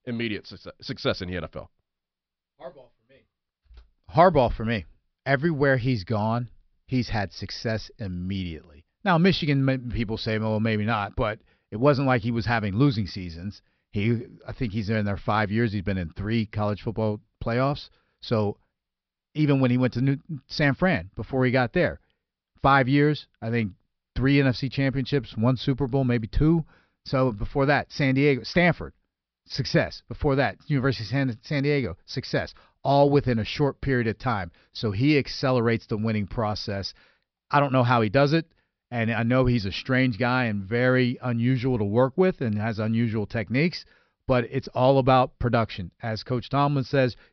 immediate success, success in the NFL? Harbaugh for me. Harbaugh for me. Everywhere he's gone, he's had success immediately. Now, Michigan, people say, well, maybe not, but it wasn't like he was having losing seasons. He, I think he's been there five years. He's been in three college football playoffs. So even when he went to San Fran before he got there, five years, I think three NFC championships, one Super Bowl, maybe two. So before that, San Diego, Stanford, success. Before that, University of San Diego, success, all within a short period of time. So he accelerates the winning process. I don't know how he does it and i know he's a strange guy and very unusual to work with and has unusual techniques but it's all about production as coach Tomlin says